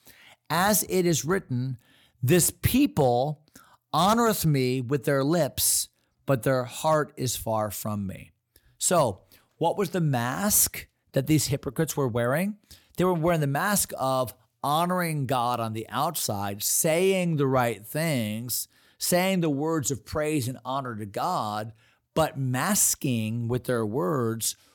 as it is written, this people honoreth me with their lips, but their heart is far from me. So, what was the mask that these hypocrites were wearing? They were wearing the mask of honoring God on the outside, saying the right things, saying the words of praise and honor to God, but masking with their words